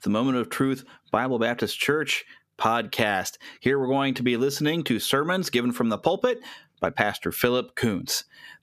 the Moment of Truth Bible Baptist Church podcast. Here we're going to be listening to sermons given from the pulpit by Pastor Philip Kuntz.